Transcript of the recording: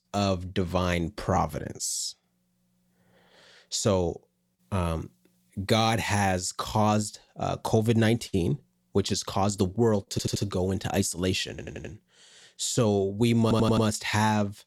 of divine providence. So, um, God has caused uh, COVID 19, which has caused the world to go into isolation. So, we must have